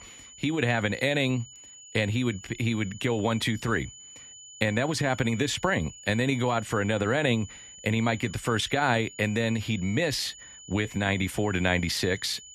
he would have an inning and he would he would kill one two three and that was happening this spring and then he'd go out for another inning and he might get the first guy and then he'd miss with 94 to 96